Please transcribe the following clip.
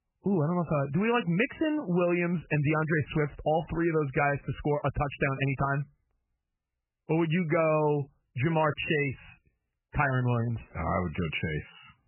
Ooh, I don't know if I do. We like Mixon, Williams, and DeAndre Swift. All three of those guys to score a touchdown anytime. Or would you go Jamar Chase, Kyron Williams? I would go Chase.